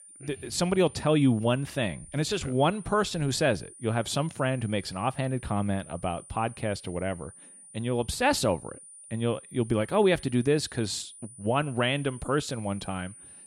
Th- somebody will tell you one thing, and it's just true. one person who says it. You'll have some friend who makes an offhanded comment about podcast or whatever, and you'll obsess over it and you'll you'll be like oh we have to do this cuz one random person one time